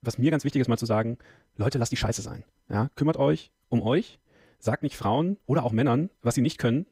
Was mir ganz wichtig ist, mal zu sagen, Leute, lasst die Scheiße sein. Ja, kümmert euch um euch. Sagt nicht Frauen oder auch Männern, was sie nicht können,